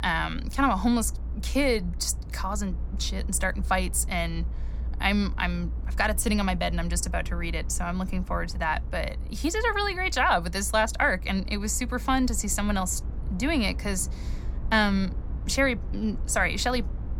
um, kind of a homeless kid, just causing shit and starting fights and. I'm I'm I've got it sitting on my bed and I'm just about to read it, so I'm looking forward to that. But he did a really great job with this last arc, and it was super fun to see someone else doing it because um, Sherry, sorry, Shelley,